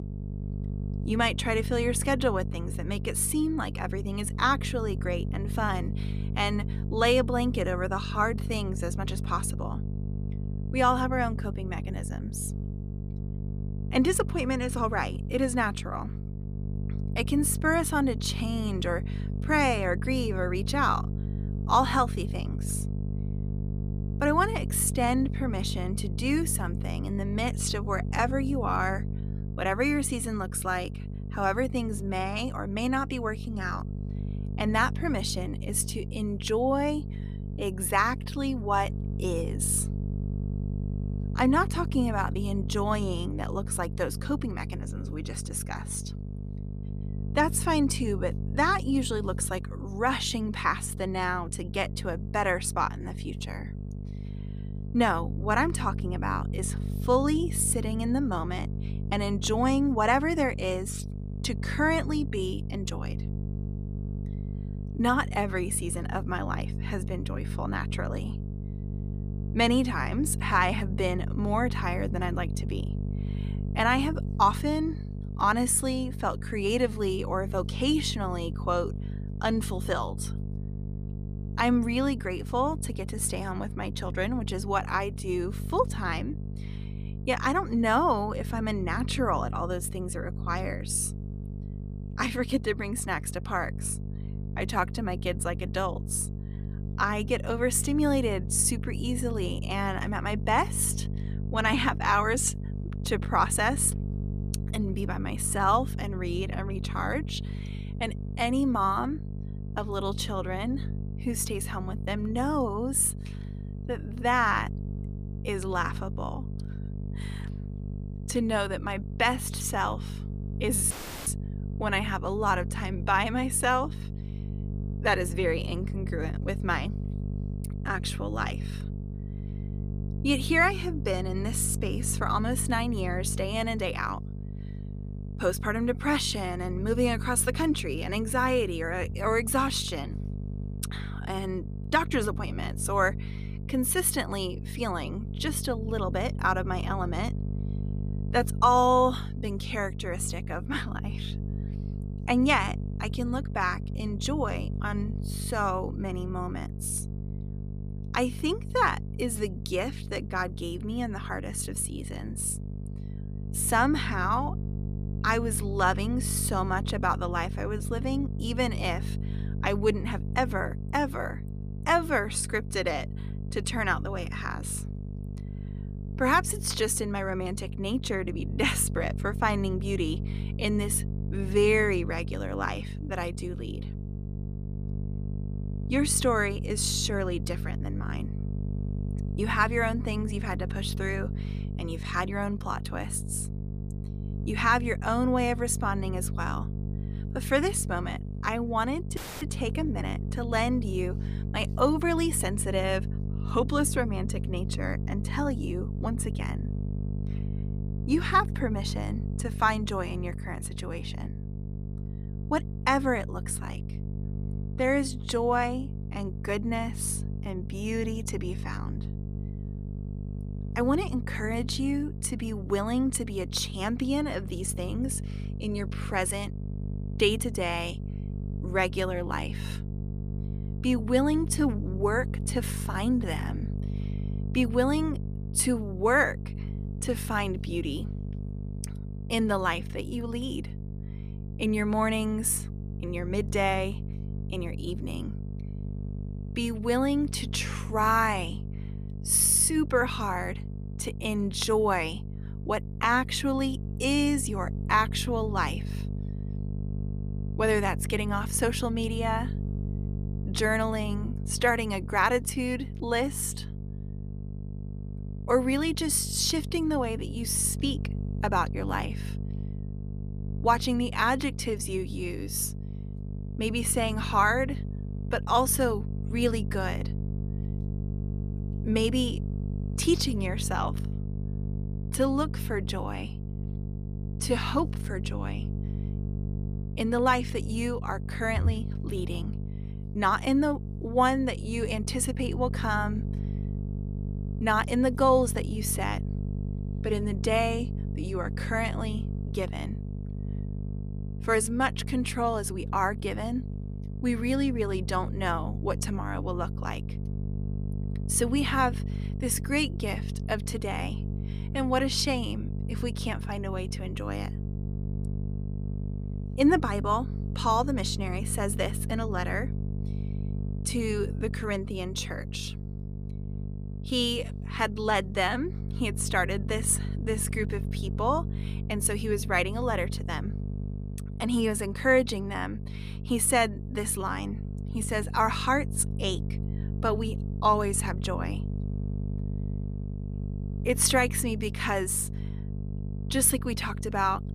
You might try to fill your schedule with things that make it seem like everything is actually great and fun and lay a blanket over the hard things as much as possible. We all have our own coping mechanisms. And disappointment is all right. It is natural. It can spur us on to change or pray or grieve or reach out. All healthy things. But I want to extend permission to do something in the midst of wherever you are, whatever your season looks like, however things may or may not be working out. And that permission is to enjoy exactly what is. I'm not talking about the enjoying that looks like those coping mechanisms we just discussed. That's fine too, but that usually looks like rushing past the now to get to a better spot in the future. No, what I'm talking about is fully sitting in the moment and enjoying whatever there is to currently be enjoyed. Not every season of my life has been joyful naturally. Many times I have been more tired than I'd like to be. And I have often, honestly, felt creatively or vocationally, quote, unfulfilled. I'm really grateful to get to stay home with my children, which is what I do full time. Yet I don't know if I'm a natural at all those things it requires. I forget to bring snacks to parks, I talk to my kids like adults. I get overstimulated super easily and I'm at my best when I have hours to process and be by myself and read and recharge. And any mom of little children who stays home with them knows that that is laughable. To know that my best self is when I have a lot of time by myself that is very incongruent with mine. Actual life. Yet here I have been in this space for almost nine years, day in and day out. Postpartum depression and moving across the country and anxiety or, or exhaustion and doctor's appointments or consistently feeling just a little bit out of my element. That's all been characteristic of my life. And yet I can look back in joy on so many moments. I think that is the gift that God gave me in the hardest of seasons. Somehow, I was loving so much about the life I was living, even if I wouldn't have ever, ever, ever scripted it to turn out the way it has. Perhaps it's just in my romantic nature to be desperate for finding beauty in this very regular life that I do lead. Your story is surely different than mine. You have your own things you've had to push through, and you've had your own plot twists. You have your own way of responding as well. But for this moment, I wanted to take a minute to lend you my overly sensitive, hopeless romantic nature and tell you once again you have permission to find joy in your current situation. Whatever it looks like, there is joy. And goodness and beauty to be found. I want to encourage you to be willing to be a champion of these things in your present day to day regular life. Be willing to work to find them. Be willing to work to find beauty in the life that you lead, in your mornings, in your midday, in your evening. Be willing to try super hard to enjoy what actually is your actual life. Whether that's getting off social media, journaling, starting a gratitude list, or really just shifting the way that you speak about your life, watching the adjectives you use, maybe saying hard, but also Really good. Maybe teaching yourself to look for joy, to hope for joy in the life that you are currently leading, not in the one that you anticipate will come, not in the goals that you set, but in the day that you are currently given. For as much control as we are given, we really, really don't know what tomorrow will look like. So we have this great gift of today, and what a shame if we can't find a way to enjoy it. In the Bible, Paul the missionary says this in a letter to the Corinthian church. He had led them, he had started this, this group of people, and so he was writing a letter to them and he was encouraging them he said this line he says our hearts ache but we always have joy it strikes me because just like we talked about